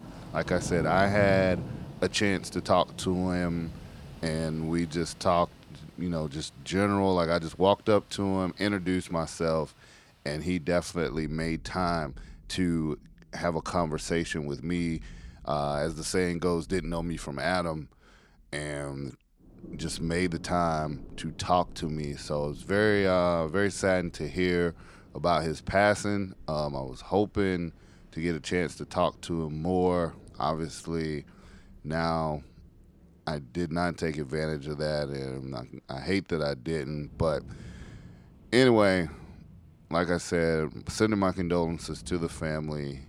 like i said i had a chance to talk to him and we just talked you know just general like i just walked up to him introduced myself and he definitely made time to have a conversation with me. Uh, as the saying goes, didn't know me from Adam and just made the time to talk to me. So it was very, uh, very sad to hear about his passing. Um, I was hoping to get a chance to talk to him more. Obviously, now I did not take advantage of that. And I, I hate that I didn't. But anyway. Like I said, sending my condolences to the family.